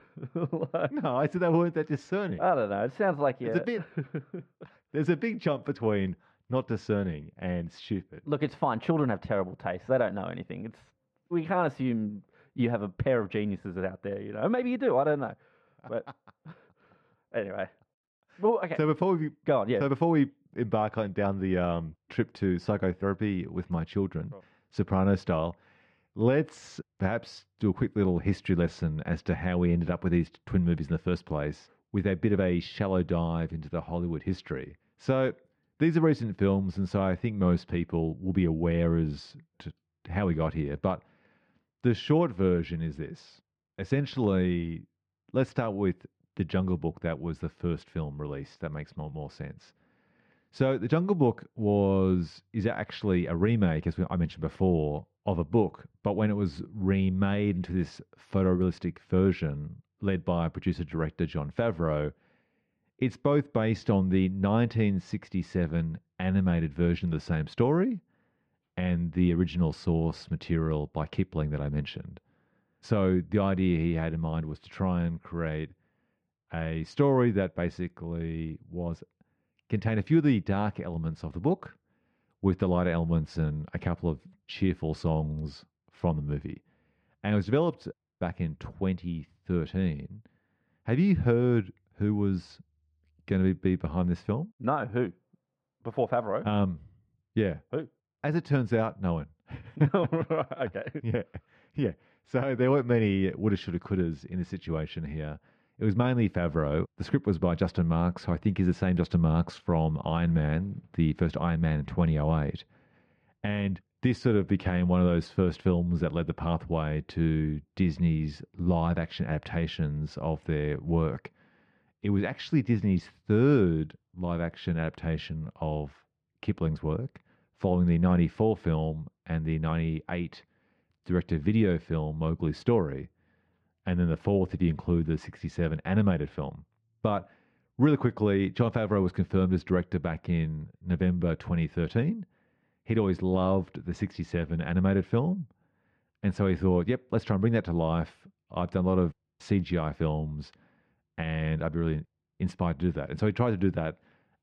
like- no, I said they weren't that discerning. I don't know. It sounds like you. It's a bit. There's a big jump between not discerning and stupid. Look, it's fine. Children have terrible tastes. They don't know anything. It's. We can't assume you have a pair of geniuses out there, you know. Maybe you do. I don't know. But anyway, well, okay. So before we go on, yeah. So before we embark on down the um, trip to psychotherapy with my children, oh. Soprano style, let's perhaps do a quick little history lesson as to how we ended up with these twin movies in the first place, with a bit of a shallow dive into the Hollywood history. So these are recent films, and so I think most people will be aware as to how we got here, but. The short version is this: essentially, let's start with the Jungle Book. That was the first film released. That makes more more sense. So, the Jungle Book was is actually a remake, as I mentioned before, of a book. But when it was remade into this photorealistic version, led by producer director Jon Favreau, it's both based on the 1967 animated version of the same story and the original source material by Kipling that I mentioned. So the idea he had in mind was to try and create a story that basically was contained a few of the dark elements of the book with the lighter elements and a couple of cheerful songs from the movie. And it was developed back in twenty thirteen. Have you heard who was gonna be behind this film? No, who? Before Favreau. Um yeah. Who as it turns out, no one. okay. Yeah. Yeah. So there weren't many woulda, shoulda, coulda's in the situation here. It was mainly Favreau. The script was by Justin Marks, who I think is the same Justin Marks from Iron Man, the first Iron Man in 2008. And this sort of became one of those first films that led the pathway to Disney's live action adaptations of their work. It was actually Disney's third live action adaptation of Kipling's work. Following the 94 film and the 98 director video film Mowgli's Story. And then the fourth, if you include the 67 animated film. But really quickly, John Favreau was confirmed as director back in November 2013. He'd always loved the 67 animated film. And so he thought, yep, let's try and bring that to life. I've done a lot of CGI films and I'd be really inspired to do that. And so he tried to do that.